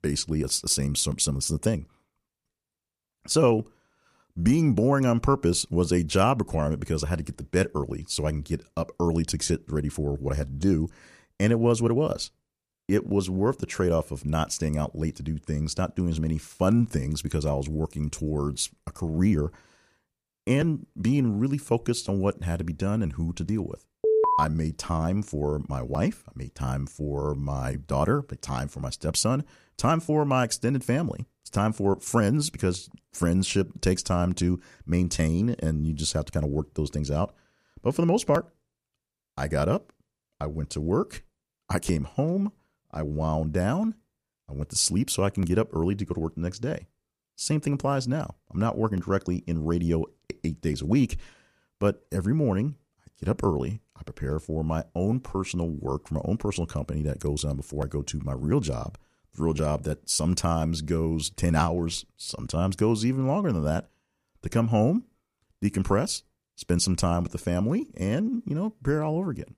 basically it's the same some, some sort of thing so being boring on purpose was a job requirement because I had to get to bed early so I can get up early to get ready for what I had to do. And it was what it was. It was worth the trade off of not staying out late to do things, not doing as many fun things because I was working towards a career, and being really focused on what had to be done and who to deal with. I made time for my wife, I made time for my daughter, I made time for my stepson, time for my extended family. Time for friends because friendship takes time to maintain, and you just have to kind of work those things out. But for the most part, I got up, I went to work, I came home, I wound down, I went to sleep so I can get up early to go to work the next day. Same thing applies now. I'm not working directly in radio eight days a week, but every morning I get up early, I prepare for my own personal work, for my own personal company that goes on before I go to my real job real job that sometimes goes 10 hours sometimes goes even longer than that to come home decompress spend some time with the family and you know prepare all over again